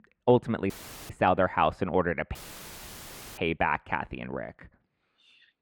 Ultimately, sell their house in order to pay back Kathy and Rick.